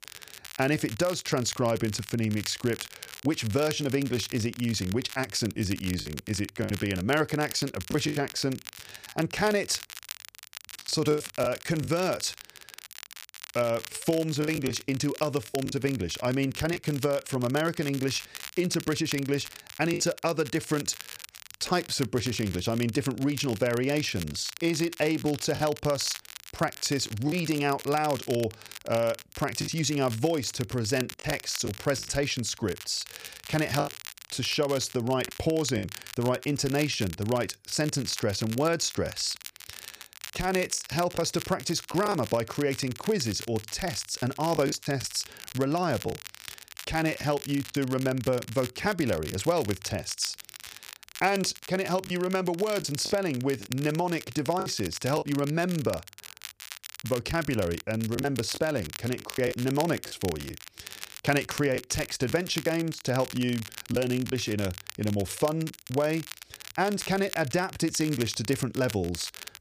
And if it does transcribe into phonemic script, which version of English is it using? Which accent is it using? Is it going to be an American accent, a British accent? And can it sort of uh, convert uh, forms of English into other forms of English? I mean, can it convert from American English into British English and into other different forms? Types of British English, I mean different regional variations. Is it able to help us practice reading out loud or uh, practice using our voice to present texts or presentation scripts? Can it help to show us the right pausing, the right intonation, the right sentence stress and word stress? Can it help us to practice grammar by creating quizzes or tests and are those tests reliable? Can it help you to remember vocabulary as well with tests? And can it help you remember words and spelling with mnemonic devices to help you remember vocabulary and remember spelling? Can it create mnemonics for you? Can it create text adventure games to help you learn English in a, in a more fun way? And can it adapt its English to different levels?